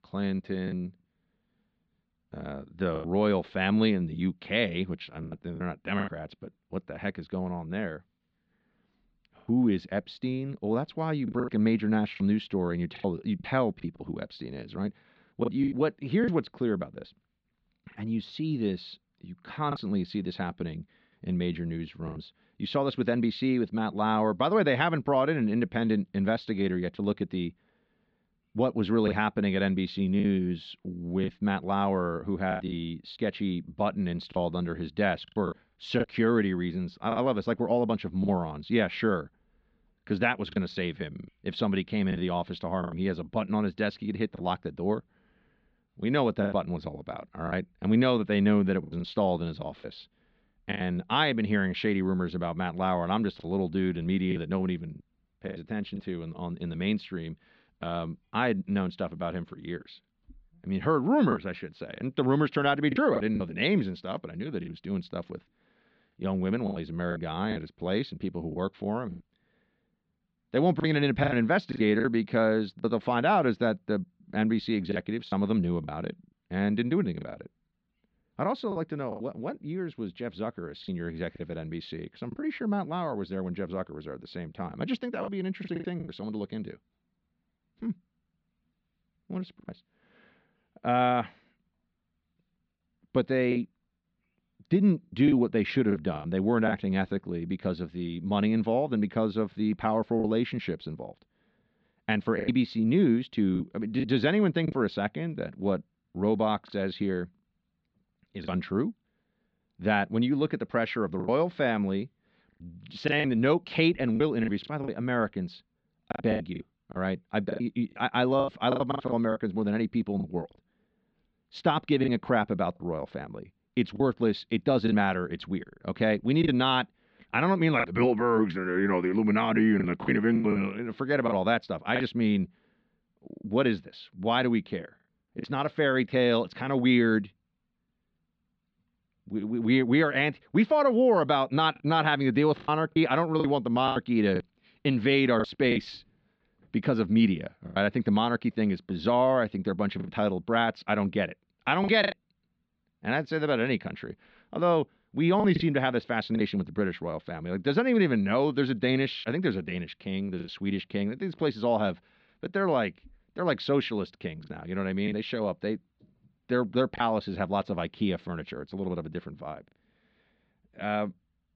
Clinton, uh, the royal family in the UK, which I'm not. They're not Democrats. But what the heck is going on there? Who is Epstein? Well, that's why you break a major national news story and you tell you tell people who Epstein is. Right. What you what. Here's what's clear about this. And you see this. You constantly see this happening in major newsrooms. You saw this with NBC with Matt Lauer. By the way, they haven't brought in an independent investigator yet to look at the what was really happening at NBC News with Matt Lauer, who had the sketchy button installed under his desk for security reasons. I love this. Like we're all a bunch of morons. Yeah, sure. Because that was going to save him if somebody came into the office to harm him. He has a button on his desk he could hit to lock the door. We know what that button was all about, all right? And we know that they know that it was installed in his office. And I had been hearing shady rumors about Matt Lauer, and I'm just a little dude in media that no one even pays attention to in, on, in the mainstream. Um, I had known stuff about him for years. I mean, heard rumors, I should say. And the rumors turned out to be true. I didn't know the names and stuff, but I knew that he was doing stuff with young women while he's a married guy at his place and people who work for him. And they won't bring in an independent investigator because what the, they'll find out is that the NBC executives, some of them knew about it and didn't do anything about it. I'd also like to know what, what years was Jeff Zucker a senior executive at NBC? Because I'm pretty sure Matt Lauer was there when Jeff Zucker was there at the same time. I just think that would be an interesting thing for someone to look into. Hmm. What a surprise. Uh, but they didn't do what they should have done. They weren't acting ethically because of the money involved and because of the powerful relationships involved. And for ABC News to, I mean, d- does anyone think for a second that what Robox says here? Is untrue that when you look at the pressure of the royal family, saying that no Kate and Will interviews. By the way, Americans, I beg you, all right. I, I I love I love my fellow Americans more than any people in the world. Stop giving a crap about the royal family. It's worthless. It doesn't matter. It's weird. Okay, we need to not. I don't mean like the Billbergs and you know the Illuminati and the Queen of England. Forget about all that stuff. I just mean, what is this? Why do we care? It's not a fairy tale. It's kind of weird. We, we, we are anti We fought a war about not not having to deal with monarchy. I don't really want the monarchy to invade our space because of media. All right. I think the monarchy thing is bizarre. I think they're a bunch of entitled brats. I don't get it. I don't get it. And I'd say that about any country. Although we only seem to have this fascination with the British royal family. Like, does anyone even know there's a Danish? I think there's a Danish king. There's a Swedish king. These places all have but they're like they're like socialist kings now. You know what I mean? They show up, they their, their palaces have lots of ikea furniture it's a little bit of a different vibe uh,